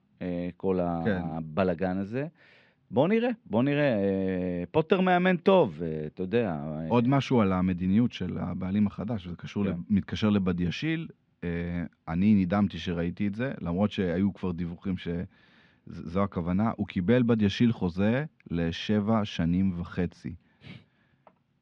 כל כן. הבלגן הזה. בואו נראה, בואו נראה. פוטר מאמן טוב, אתה יודע. עוד ו... משהו על המדיניות של הבעלים החדש, וזה קשור כן. ל... מתקשר לבד ישיל. אני נדהמתי שראיתי את זה, למרות שהיו כבר דיווחים ש... ז- זו הכוונה, הוא קיבל בדיה שיל חוזה לשבע שנים וחצי.